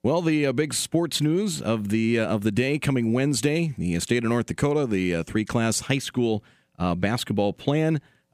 Well, the uh, big sports news of the uh, of the day coming Wednesday: the uh, state of North Dakota. The uh, three class high school uh, basketball plan